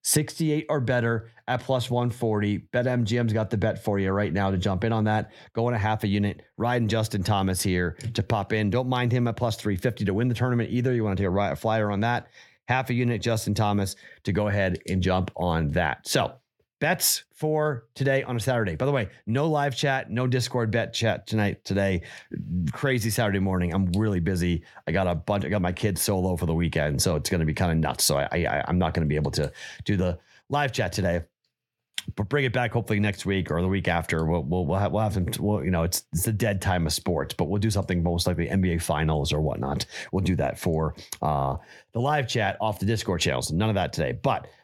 or better at plus 140. Bet MGM's got the bet for you right now to jump in on that. Going a half a unit, riding Justin Thomas here to pop in. Don't mind him at plus 350 to win the tournament either. You want to take a flyer on that? Half a unit, Justin Thomas to go ahead and jump on that. So. That's for today on a Saturday, by the way, no live chat, no discord bet chat tonight, today, crazy Saturday morning. I'm really busy. I got a bunch, I got my kids solo for the weekend. So it's going to be kind of nuts. So I, I I'm not going to be able to do the live chat today, but bring it back hopefully next week or the week after we'll, we'll, we'll have we we'll we'll, you know, it's, it's a dead time of sports, but we'll do something most likely NBA finals or whatnot. We'll do that for uh the live chat off the discord channels. None of that today, but.